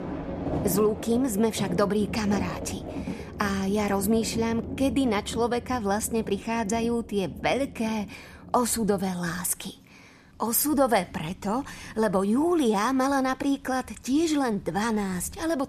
S Lukim sme však dobrí kamaráti a ja rozmýšľam, kedy na človeka vlastne prichádzajú tie veľké osudové lásky. Osudové preto, lebo Júlia mala napríklad tiež len 12 alebo